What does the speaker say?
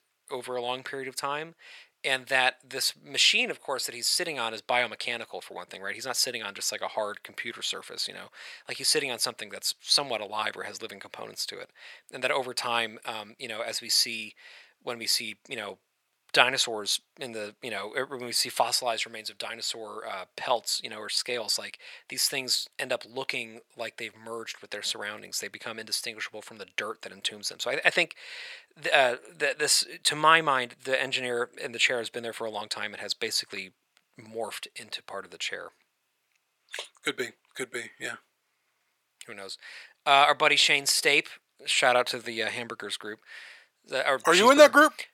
over a long period of time. And that this machine, of course, that he's sitting on is biomechanical, for one thing, right? He's not sitting on just like a hard computer surface, you know? Like he's sitting on something that's somewhat alive or has living components to it. And that over time, um, you know, as we see when we see, you know, dinosaurs in the, you know, when we see fossilized remains of dinosaur uh, pelts, you know, or scales, like these things end up looking like they've merged with their surroundings. They become indistinguishable from the dirt that entombs them. So I, I think. Uh, this to my mind the engineer in the chair has been there for a long time and has basically morphed into part of the chair could be could be yeah who knows uh our buddy shane stape shout out to the uh, hamburgers group the, are you in born, that group